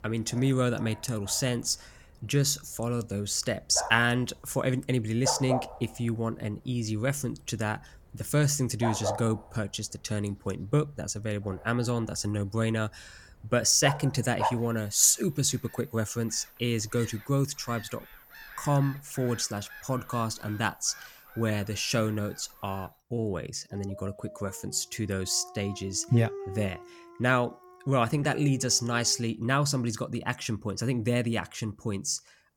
i mean to miro me, that made total sense just follow those steps and for anybody listening if you want an easy reference to that the first thing to do is just go purchase the turning point book that's available on amazon that's a no-brainer but second to that if you want a super super quick reference is go to growthtribes.com forward slash podcast and that's where the show notes are always and then you've got a quick reference to those stages yeah there now well, I think that leads us nicely. Now, somebody's got the action points. I think they're the action points